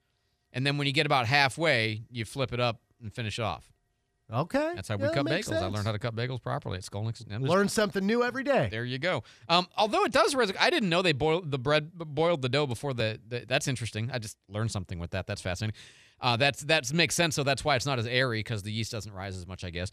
And then when you get about halfway, you flip it up and finish it off. Okay. That's how yeah, we that cut bagels. Sense. I learned how to cut bagels properly at Skolnick's. Learn something new every day. There you go. Um, although it does I didn't know they boiled the bread, boiled the dough before. the. the that's interesting. I just learned something with that. That's fascinating. Uh, that's That makes sense. So that's why it's not as airy because the yeast doesn't rise as much, I guess.